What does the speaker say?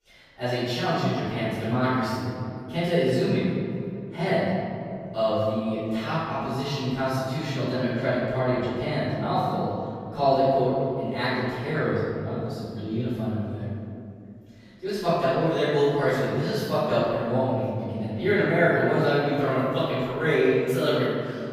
as a challenge to Japan's democracy. Kenta Izumi, head of the top opposition Constitutional Democratic Party of Japan, that's a mouthful called it quote an act of terrorism wow this is really unifying over there see what's fucked up over there both parties are like this is fucked up and wrong and needs to be condemned here in america one side would be throwing a fucking parade and celebrating